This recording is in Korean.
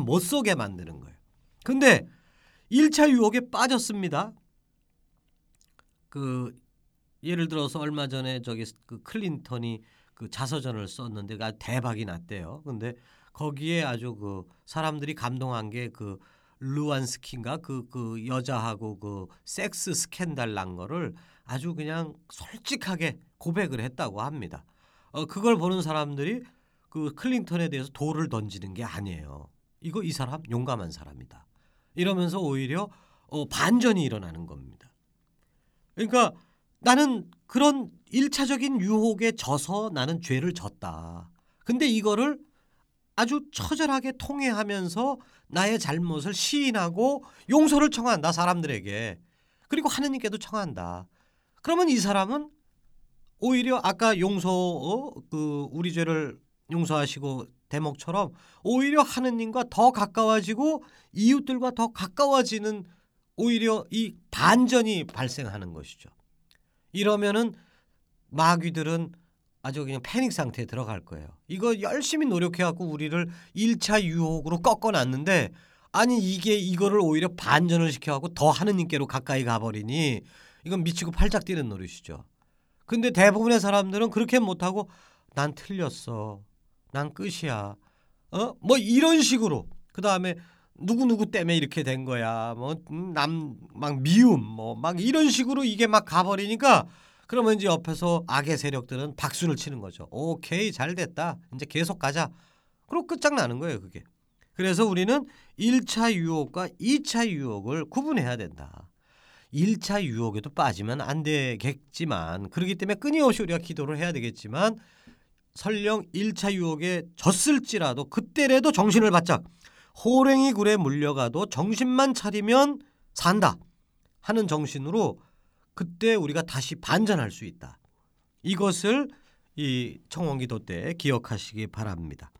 못 속에 만드는 거예요. 근데 1차 유혹에 빠졌습니다. 그 예를 들어서 얼마 전에 저기 그 클린턴이 그 자서전을 썼는데가 대박이 났대요. 근데 거기에 아주 그 사람들이 감동한 게그 루안스킨가 그그 여자하고 그 섹스 스캔들 난 거를 아주 그냥 솔직하게 고백을 했다고 합니다. 어 그걸 보는 사람들이 그 클린턴에 대해서 돌을 던지는 게 아니에요. 이거 이 사람 용감한 사람이다. 이러면서 오히려 어 반전이 일어나는 겁니다. 그러니까 나는 그런 일차적인 유혹에 져서 나는 죄를 졌다 근데 이거를 아주 처절하게 통회하면서 나의 잘못을 시인하고 용서를 청한다 사람들에게 그리고 하느님께도 청한다 그러면 이 사람은 오히려 아까 용서 어? 그 우리 죄를 용서하시고 대목처럼 오히려 하느님과 더 가까워지고 이웃들과 더 가까워지는 오히려 이 반전이 발생하는 것이죠. 이러면은 마귀들은 아주 그냥 패닉 상태에 들어갈 거예요. 이거 열심히 노력해 갖고 우리를 1차 유혹으로 꺾어 놨는데 아니 이게 이거를 오히려 반전을 시켜 갖고 더 하는 님께로 가까이 가 버리니 이건 미치고 팔짝 뛰는 노릇이죠. 근데 대부분의 사람들은 그렇게 못 하고 난 틀렸어. 난 끝이야. 어? 뭐 이런 식으로. 그다음에 누구누구 누구 때문에 이렇게 된 거야? 뭐, 남, 막 미움, 뭐, 막 이런 식으로 이게 막 가버리니까, 그러면 이제 옆에서 악의 세력들은 박수를 치는 거죠. 오케이, 잘 됐다. 이제 계속 가자. 그럼 끝장 나는 거예요, 그게. 그래서 우리는 1차 유혹과 2차 유혹을 구분해야 된다. 1차 유혹에도 빠지면 안 되겠지만, 그렇기 때문에 끊임없이 우리가 기도를 해야 되겠지만, 설령 1차 유혹에 졌을지라도 그때라도 정신을 바짝 호랭이 굴에 물려가도 정신만 차리면 산다 하는 정신으로 그때 우리가 다시 반전할 수 있다. 이것을 이 청원기도 때 기억하시기 바랍니다.